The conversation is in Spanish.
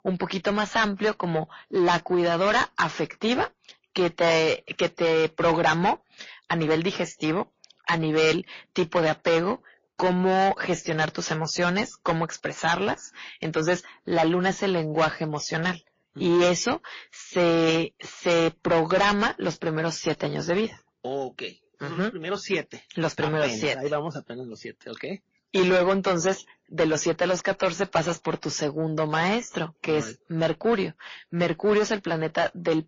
un poquito más amplio como la cuidadora afectiva que te, que te programó a nivel digestivo, a nivel tipo de apego cómo gestionar tus emociones, cómo expresarlas. Entonces, la luna es el lenguaje emocional uh-huh. y eso se, se programa los primeros siete años de vida. Oh, ok, uh-huh. los primeros siete. Los primeros apenas. siete. Ahí vamos apenas los siete, ok. Y luego entonces, de los siete a los catorce, pasas por tu segundo maestro, que oh, es Mercurio. Mercurio es el planeta del